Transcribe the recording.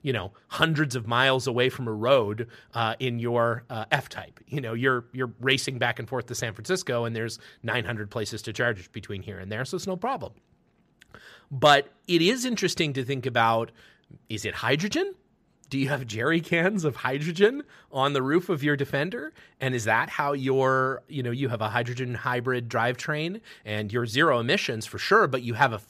you know, hundreds of miles away from a road uh, in your uh, F-type. You know, you're you're racing back and forth to San Francisco, and there's 900 places to charge between here and there, so it's no problem. But it is interesting to think about: is it hydrogen? Do you have jerry cans of hydrogen on the roof of your defender? And is that how your you know you have a hydrogen hybrid drivetrain and you zero emissions for sure? But you have a